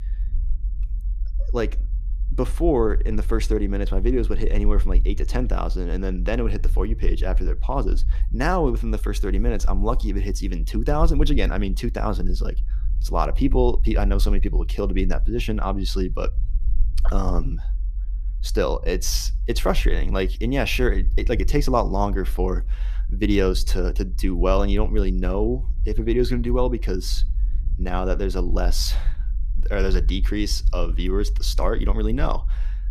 like before, in the first thirty minutes, my videos would hit anywhere from like eight to ten thousand, and then then it would hit the for you page after their pauses. Now, within the first thirty minutes, I'm lucky if it hits even two thousand. Which again, I mean, two thousand is like it's a lot of people. I know so many people would kill to be in that position, obviously, but um, still, it's it's frustrating. Like, and yeah, sure, it, it, like it takes a lot longer for videos to to do well, and you don't really know if a video is going to do well because now that there's a less or there's a decrease of viewers at the start. You don't really know,